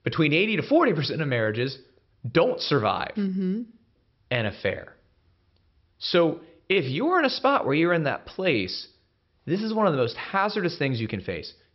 between 80 to 40% of marriages don't survive mm-hmm. an affair. So, if you're in a spot where you're in that place, this is one of the most hazardous things you can face.